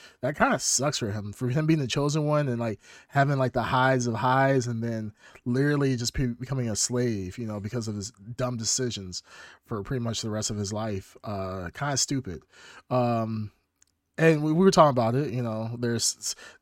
that kind of sucks for him for him being the chosen one and like having like the highs of highs and then literally just pe- becoming a slave you know because of his dumb decisions for pretty much the rest of his life uh kind of stupid um and we, we were talking about it you know there's